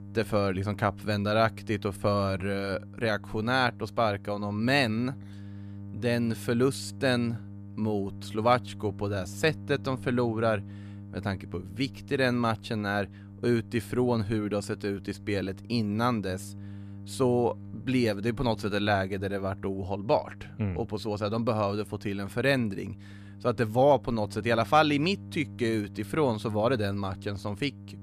för liksom kappvändaraktigt och för uh, reaktionärt att sparka honom. Men den förlusten mot Slovacko på det sättet de förlorar med tanke på hur viktig den matchen är och utifrån hur det har sett ut i spelet innan dess så blev det på något sätt ett läge där det varit ohållbart. Mm. Och på så sätt, de behövde få till en förändring. Så att det var på något sätt, i alla fall i mitt tycke utifrån Så var det den matchen som fick